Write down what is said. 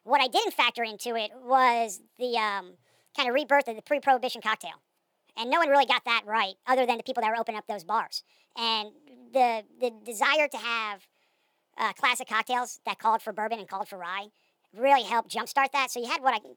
What I didn't factor into it was the um, kind of rebirth of the pre prohibition cocktail. And no one really got that right other than the people that were opening up those bars. And the, the desire to have uh, classic cocktails that called for bourbon and called for rye really helped jumpstart that. So you had what I